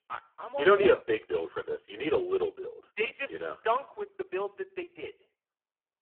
I'm You don't need a big build for this. You need a little build. They just stunk with the build that they did.